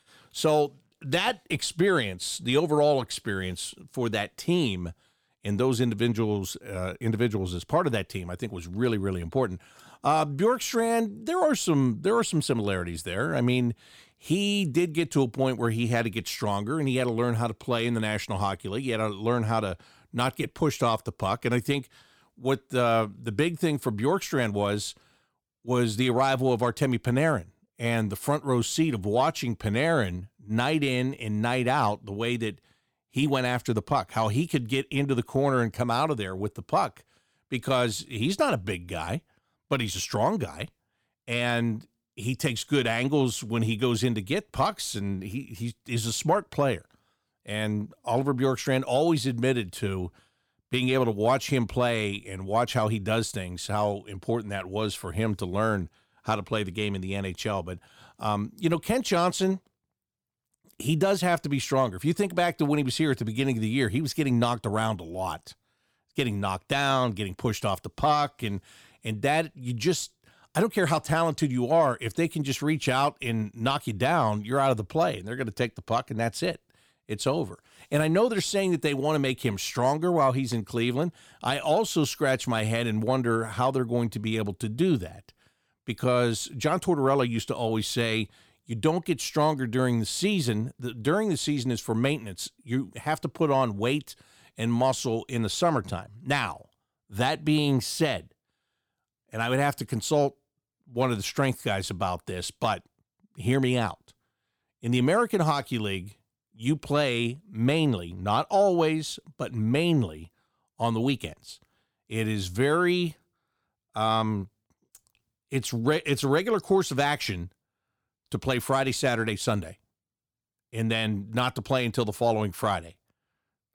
So that experience the overall experience for that team and those individuals uh, individuals as part of that team i think was really really important uh bjorkstrand there are some there are some similarities there i mean he did get to a point where he had to get stronger and he had to learn how to play in the national hockey league he had to learn how to not get pushed off the puck and i think what the the big thing for bjorkstrand was was the arrival of artemi panarin and the front row seat of watching Panarin night in and night out, the way that he went after the puck, how he could get into the corner and come out of there with the puck, because he's not a big guy, but he's a strong guy, and he takes good angles when he goes in to get pucks, and he he's a smart player. And Oliver Bjorkstrand always admitted to being able to watch him play and watch how he does things. How important that was for him to learn. How to play the game in the NHL, but um, you know Kent Johnson, he does have to be stronger. If you think back to when he was here at the beginning of the year, he was getting knocked around a lot, getting knocked down, getting pushed off the puck, and and that you just—I don't care how talented you are—if they can just reach out and knock you down, you're out of the play, and they're going to take the puck, and that's it, it's over. And I know they're saying that they want to make him stronger while he's in Cleveland. I also scratch my head and wonder how they're going to be able to do that. Because John Tortorella used to always say, you don't get stronger during the season. The, during the season is for maintenance. You have to put on weight and muscle in the summertime. Now, that being said, and I would have to consult one of the strength guys about this, but hear me out. In the American Hockey League, you play mainly, not always, but mainly on the weekends. It is very. Um, it's re- it's a regular course of action to play Friday Saturday Sunday and then not to play until the following Friday